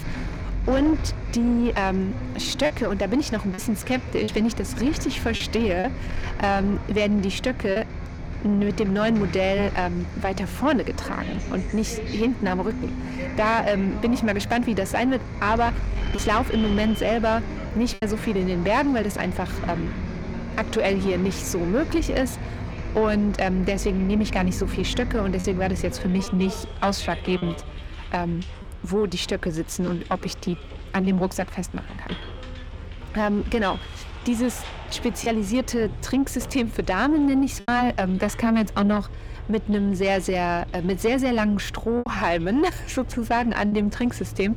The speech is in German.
Und die ähm, Stöcke, und da bin ich noch ein bisschen skeptisch, wenn ich das richtig verstehe, ähm, werden die Stöcke mit dem neuen Modell ähm, weiter vorne getragen und nicht hinten am Rücken. Da ähm, bin ich mal gespannt, wie das sein wird, aber ich laufe im Moment selber nicht mehr so viel in den Bergen, weil das einfach ähm, aktuell hier nicht so möglich ist. Und ähm, deswegen nehme ich gar nicht so viel Stöcke und deswegen war das jetzt für mich nicht ausschlaggebend, ähm, wo die Stöcke sitzen und ob ich die an dem Rucksack festmachen kann. Ähm, genau, dieses spezialisierte Trinksystem für Damen, nenne ich es mal, ähm, das kam jetzt auch noch mit einem sehr, sehr, äh, mit sehr, sehr langen Strohhalmen sozusagen an dem Trinksystem.